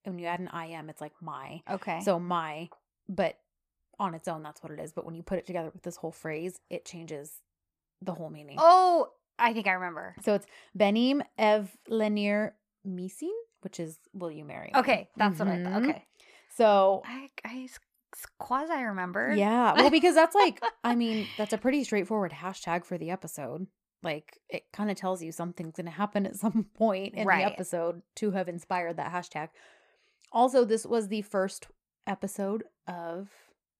When you add an I am, it's like my. Okay. So my, but on its own, that's what it is. But when you put it together with this whole phrase, it changes the whole meaning. Oh, I think I remember. So it's Benim Ev Lenir Misine? Which is Will You Marry? Me? Okay, that's mm-hmm. what I thought. Okay. So I, I quasi remember. Yeah. Well, because that's like, I mean, that's a pretty straightforward hashtag for the episode. Like, it kind of tells you something's going to happen at some point in right. the episode to have inspired that hashtag. Also, this was the first episode of